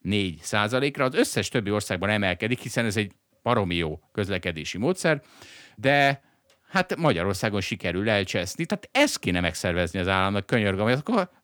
4 ra az összes többi országban emelkedik, hiszen ez egy baromi jó közlekedési módszer, de hát Magyarországon sikerül elcseszni, tehát ezt kéne megszervezni az államnak könyörgöm, hogy